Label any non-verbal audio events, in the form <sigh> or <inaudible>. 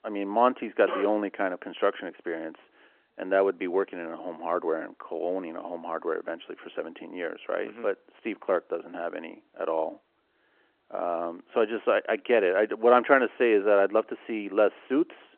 I mean, Monty's got <coughs> the only kind of construction experience, and that would be working in a home hardware and co owning a home hardware eventually for 17 years, right? Mm-hmm. But Steve Clark doesn't have any at all. Um so I just I, I get it. I what I'm trying to say is that I'd love to see less suits